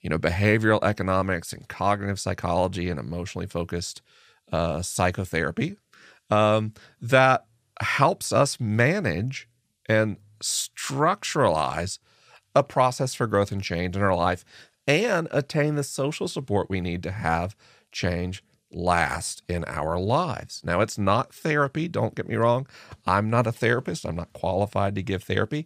you know behavioral economics and cognitive psychology and emotionally focused uh, psychotherapy um, that helps us manage and structuralize a process for growth and change in our life and attain the social support we need to have change Last in our lives. Now, it's not therapy, don't get me wrong. I'm not a therapist, I'm not qualified to give therapy.